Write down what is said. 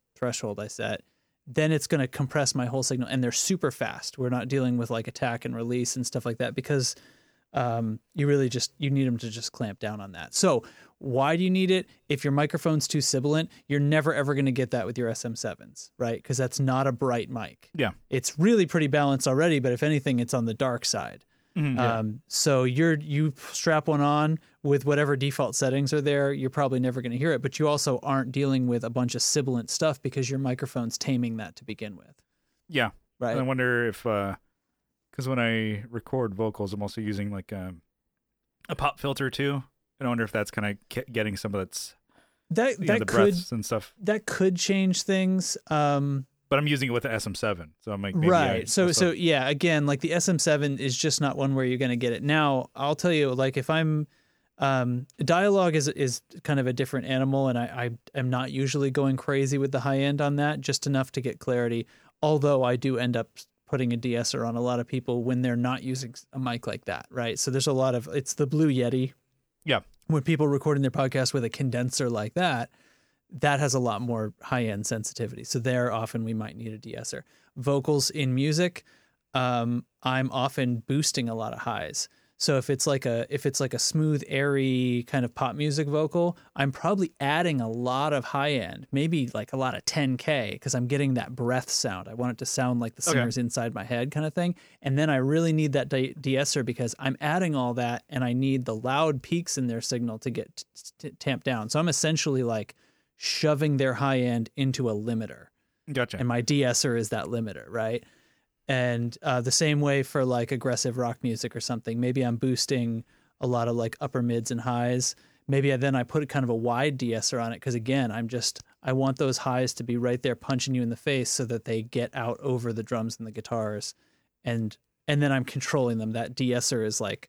threshold I set, then it's going to compress my whole signal and they're super fast. We're not dealing with like attack and release and stuff like that because um, you really just you need them to just clamp down on that. So why do you need it if your microphone's too sibilant, you're never ever going to get that with your SM7s right because that's not a bright mic. Yeah it's really pretty balanced already but if anything it's on the dark side. Mm-hmm. um yeah. so you're you strap one on with whatever default settings are there you're probably never going to hear it but you also aren't dealing with a bunch of sibilant stuff because your microphone's taming that to begin with yeah right and i wonder if uh because when i record vocals i'm also using like um a, a pop filter too i wonder if that's kind of getting some of that's that that know, the could and stuff that could change things um but I'm using it with the SM7, so I'm like maybe right. I so also... so yeah. Again, like the SM7 is just not one where you're going to get it. Now I'll tell you, like if I'm um, dialogue is is kind of a different animal, and I, I am not usually going crazy with the high end on that, just enough to get clarity. Although I do end up putting a DSR on a lot of people when they're not using a mic like that, right? So there's a lot of it's the blue yeti, yeah. When people recording their podcast with a condenser like that. That has a lot more high-end sensitivity, so there often we might need a deesser. Vocals in music, um, I'm often boosting a lot of highs. So if it's like a if it's like a smooth, airy kind of pop music vocal, I'm probably adding a lot of high end, maybe like a lot of 10k, because I'm getting that breath sound. I want it to sound like the okay. singer's inside my head, kind of thing. And then I really need that de- de- deesser because I'm adding all that, and I need the loud peaks in their signal to get t- t- t- t- tamped down. So I'm essentially like shoving their high end into a limiter. Gotcha. And my DSR is that limiter, right? And uh, the same way for like aggressive rock music or something, maybe I'm boosting a lot of like upper mids and highs. Maybe I then I put kind of a wide DSR on it because again, I'm just I want those highs to be right there punching you in the face so that they get out over the drums and the guitars and and then I'm controlling them. That DSR is like,